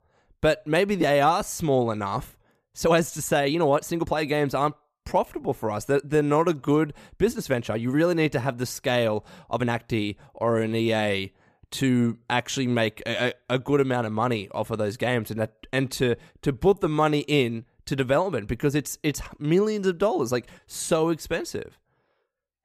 but maybe they are small enough so as to say, you know what, single player games aren't profitable for us, they're, they're not a good business venture. You really need to have the scale of an Acti or an EA to actually make a, a good amount of money off of those games and that, and to to put the money in to development because it's it's millions of dollars like so expensive.